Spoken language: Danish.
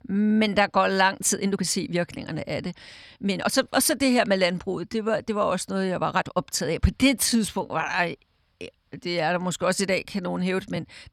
men der går lang tid, inden du kan se virkningerne af det. Men, og, så, og så det her med landbruget, det var, det var også noget, jeg var ret optaget af. På det tidspunkt var der, det er der måske også i dag, kan nogen hæve men